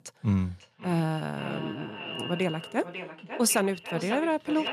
mm. eh, var delaktig Och sen utvärderade vi det här